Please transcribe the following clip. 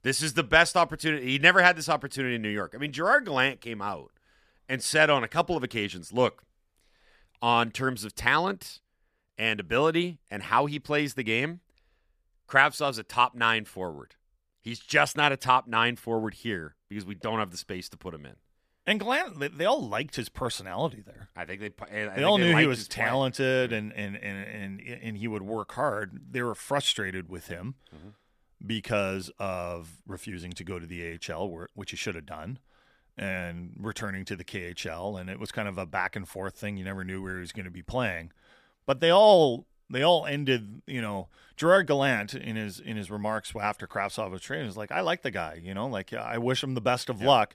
this is the best opportunity. He never had this opportunity in New York. I mean, Gerard Gallant came out and said on a couple of occasions, "Look, on terms of talent and ability and how he plays the game, Kravtsov's a top nine forward. He's just not a top nine forward here because we don't have the space to put him in." And Glant they all liked his personality there. I think they—they they all they knew liked he was talented, and, and and and and he would work hard. They were frustrated with him mm-hmm. because of refusing to go to the AHL, which he should have done, and returning to the KHL. And it was kind of a back and forth thing. You never knew where he was going to be playing. But they all—they all ended. You know, Gerard Galant, in his in his remarks after was training was like, "I like the guy. You know, like I wish him the best of yeah. luck."